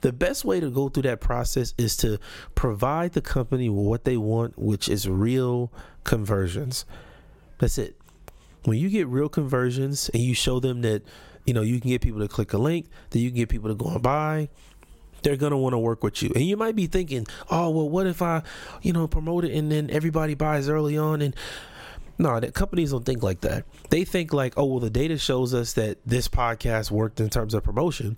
the best way to go through that process is to provide the company what they want, which is real conversions. That's it. When you get real conversions and you show them that, you know, you can get people to click a link that you can get people to go and buy, they're going to want to work with you. And you might be thinking, oh, well, what if I... You know, promote it, and then everybody buys early on. And no, that companies don't think like that. They think like, oh, well, the data shows us that this podcast worked in terms of promotion,